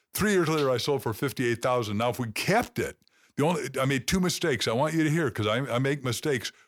Three years later, I sold for fifty-eight thousand. Now, if we kept it, the only I made two mistakes. I want you to hear because I, I make mistakes.